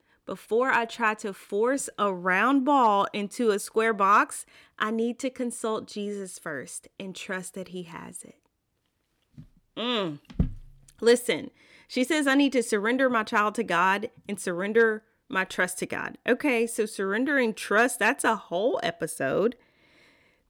before I try to force a round ball into a square box, I need to consult Jesus first and trust that He has it. Mm. Listen, she says, I need to surrender my child to God and surrender my trust to God. Okay, so surrendering trust, that's a whole episode.